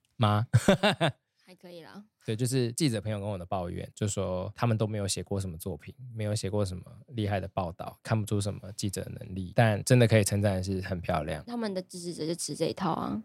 吗？还可以啦。对，就是记者朋友跟我的抱怨，就说他们都没有写过什么作品，没有写过什么厉害的报道，看不出什么记者能力。但真的可以称赞的是，很漂亮。他们的支持者就吃这一套啊